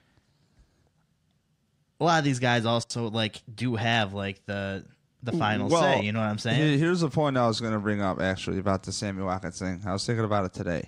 a lot of these guys also like do have like the the final well, say. You know what I'm saying? Here's the point I was going to bring up, actually, about the Sammy Watkins thing. I was thinking about it today.